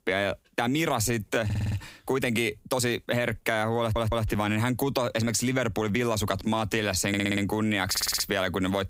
Ja tää Mira sitten Kuitenkin tosi herkkää ja huolehtivainen. Hän kuto esimerkiksi Liverpoolin villasukat Matille sen kunniaksi vielä, kun ne